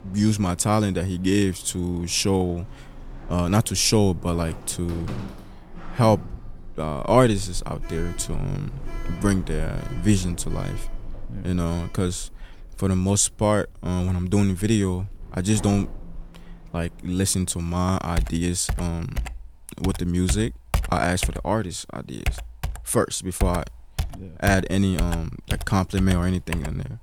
use my talent that he gave to show uh not to show but like to help uh artists out there to um bring their vision to life yeah. you know because for the most part, um, when I'm doing a video, I just don't like listen to my ideas um, with the music. I ask for the artist's ideas first before I yeah. add any um, like compliment or anything in there.